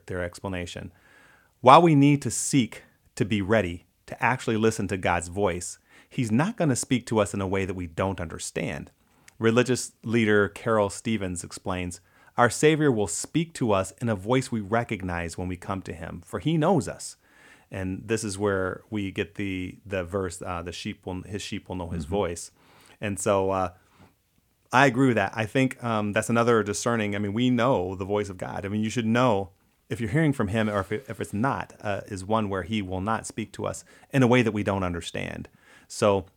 their explanation. While we need to seek to be ready to actually listen to God's voice, he's not going to speak to us in a way that we don't understand. Religious leader Carol Stevens explains our Savior will speak to us in a voice we recognize when we come to Him, for He knows us, and this is where we get the the verse: uh, the sheep will His sheep will know His mm-hmm. voice. And so, uh, I agree with that. I think um, that's another discerning. I mean, we know the voice of God. I mean, you should know if you're hearing from Him, or if, it, if it's not, uh, is one where He will not speak to us in a way that we don't understand. So,